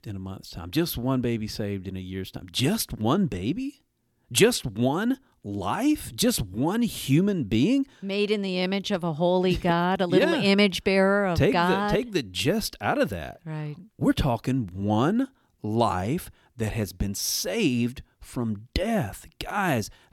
in a month's time. Just one baby saved in a year's time. Just one baby. Just one. Life, just one human being, made in the image of a holy God, a little yeah. image bearer of take God. The, take the gist out of that. Right. We're talking one life that has been saved from death, guys.